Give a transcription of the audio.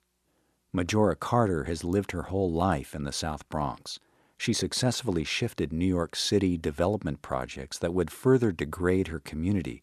Majora Carter has lived her whole life in the South Bronx. She successfully shifted New York City development projects that would further degrade her community